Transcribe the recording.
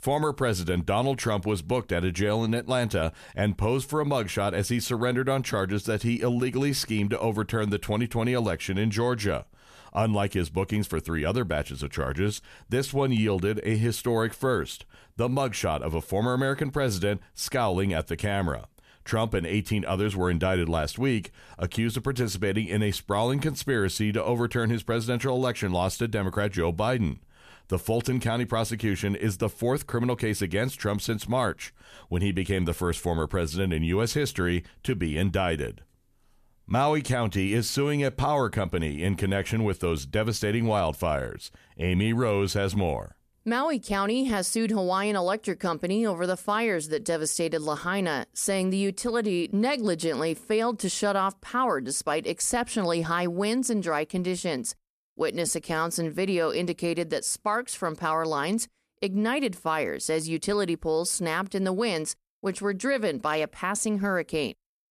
former President Donald Trump was booked at a jail in Atlanta and posed for a mugshot as he surrendered on charges that he illegally schemed to overturn the 2020 election in Georgia. Unlike his bookings for three other batches of charges, this one yielded a historic first the mugshot of a former American president scowling at the camera. Trump and 18 others were indicted last week, accused of participating in a sprawling conspiracy to overturn his presidential election loss to Democrat Joe Biden. The Fulton County prosecution is the fourth criminal case against Trump since March, when he became the first former president in U.S. history to be indicted. Maui County is suing a power company in connection with those devastating wildfires. Amy Rose has more. Maui County has sued Hawaiian Electric Company over the fires that devastated Lahaina, saying the utility negligently failed to shut off power despite exceptionally high winds and dry conditions. Witness accounts and video indicated that sparks from power lines ignited fires as utility poles snapped in the winds, which were driven by a passing hurricane.